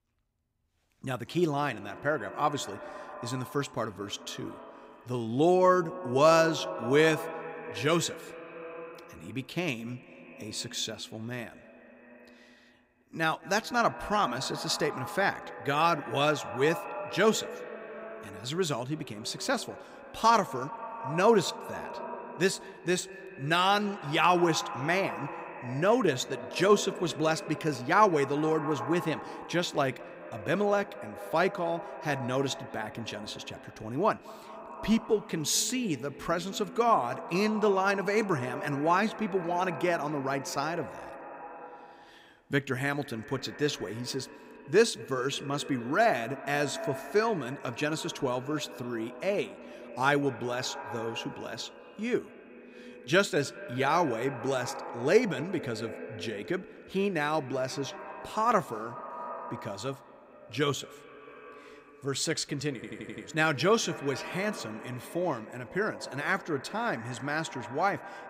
Now the key line in that paragraph obviously is in the first part of verse 2. The Lord was with Joseph and he became a successful man. Now that's not a promise, it's a statement of fact. God was with Joseph and as a result he became successful. Potiphar noticed that. This this non-Yahwist man noticed that Joseph was blessed because Yahweh the Lord was with him, just like Abimelech and Phicol had noticed it back in Genesis chapter 21. People can see the presence of God in the line of Abraham, and wise people want to get on the right side of that. Victor Hamilton puts it this way He says, This verse must be read as fulfillment of Genesis 12, verse 3a. I will bless those who bless you. Just as Yahweh blessed Laban because of Jacob, he now blesses Potiphar because of. Joseph. Verse 6 continues Now Joseph was handsome in form and appearance, and after a time his master's wife